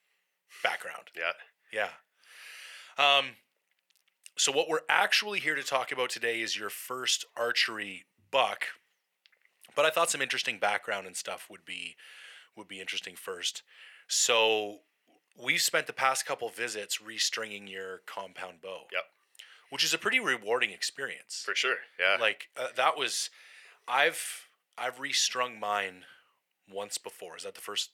background. Yeah, yeah. Um, so what we're actually here to talk about today is your first archery buck. But I thought some interesting background and stuff would be would be interesting first. So we've spent the past couple visits restringing your compound bow. Yep. Which is a pretty rewarding experience, for sure. Yeah, like uh, that was, I've I've restrung mine once before. Is that the first